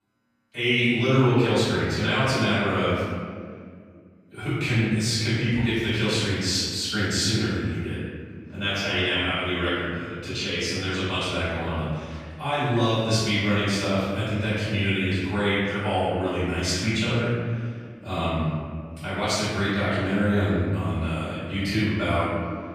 a literal kill screen. So now it's a matter of who can can people get to the kill screens screen sooner than he did, and that's how you now have a new record to, to chase. And there's a bunch of that going on. I love the speedrunning stuff. I think that community is great. They're all really nice to each other. Um, I watched a great documentary on on uh, YouTube about